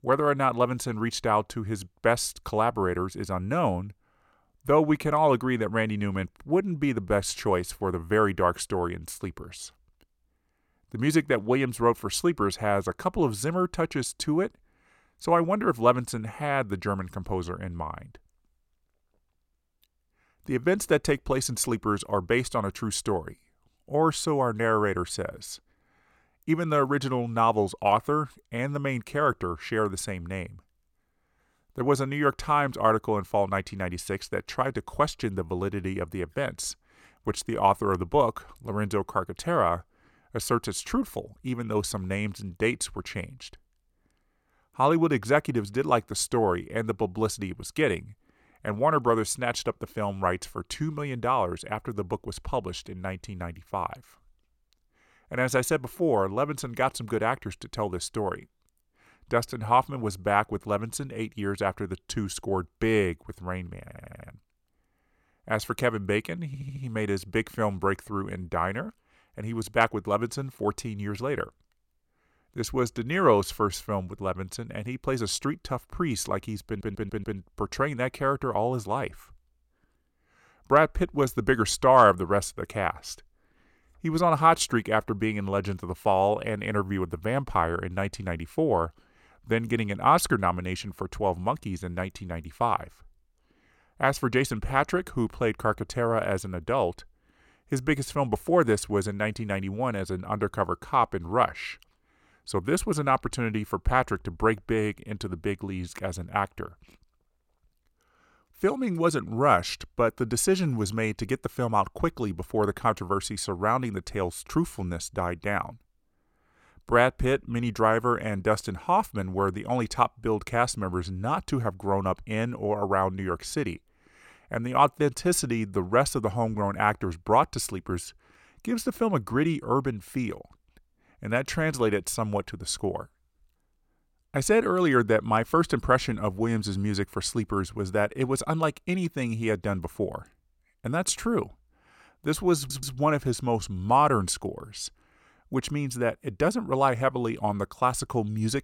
Whether or not Levinson reached out to his best collaborators is unknown, though we can all agree that Randy Newman wouldn't be the best choice for the very dark story in Sleepers. The music that Williams wrote for Sleepers has a couple of Zimmer touches to it, so I wonder if Levinson had the German composer in mind. The events that take place in Sleepers are based on a true story, or so our narrator says. Even the original novel's author and the main character share the same name. There was a New York Times article in fall 1996 that tried to question the validity of the events, which the author of the book, Lorenzo Carcaterra, asserts as truthful, even though some names and dates were changed. Hollywood executives did like the story and the publicity it was getting, and Warner Brothers snatched up the film rights for $2 million after the book was published in 1995. And as I said before, Levinson got some good actors to tell this story. Dustin Hoffman was back with Levinson eight years after the two scored big with Rain Man. As for Kevin Bacon, he made his big film breakthrough in Diner, and he was back with Levinson fourteen years later. This was De Niro's first film with Levinson, and he plays a street tough priest like he's been portraying that character all his life. Brad Pitt was the bigger star of the rest of the cast. He was on a hot streak after being in Legends of the Fall and Interview with the Vampire in 1994, then getting an Oscar nomination for Twelve Monkeys in 1995. As for Jason Patrick, who played Carcaterra as an adult, his biggest film before this was in 1991 as an undercover cop in Rush, so this was an opportunity for Patrick to break big into the big leagues as an actor. Filming wasn't rushed, but the decision was made to get the film out quickly before the controversy surrounding the tale's truthfulness died down. Brad Pitt, Minnie Driver, and Dustin Hoffman were the only top-billed cast members not to have grown up in or around New York City, and the authenticity the rest of the homegrown actors brought to Sleepers gives the film a gritty urban feel, and that translated somewhat to the score. I said earlier that my first impression of Williams' music for Sleepers was that it was unlike anything he had done before. And that's true. This was one of his most modern scores, which means that it doesn't rely heavily on the classical